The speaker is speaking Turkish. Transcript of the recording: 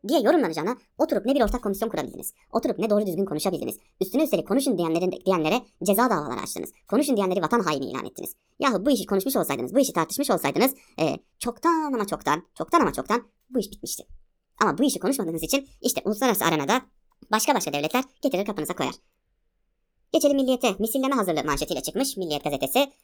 diye yorumlanacağına oturup ne bir ortak komisyon kurabildiniz, oturup ne doğru düzgün konuşabildiniz, üstüne üstelik konuşun diyenlerin, de, diyenlere ceza davaları açtınız, konuşun diyenleri vatan haini ilan ettiniz. Yahu bu işi konuşmuş olsaydınız, bu işi tartışmış olsaydınız ee, çoktan ama çoktan, çoktan ama çoktan bu iş bitmişti. Ama bu işi konuşmadığınız için işte uluslararası arenada başka başka devletler getirir kapınıza koyar. Geçelim milliyete misilleme hazırlığı manşetiyle çıkmış Milliyet gazetesi